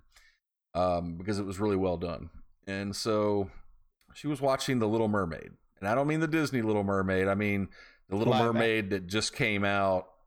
um, because it was really well done. And so she was watching The Little Mermaid. And I don't mean the Disney Little Mermaid. I mean the Little My Mermaid Man. that just came out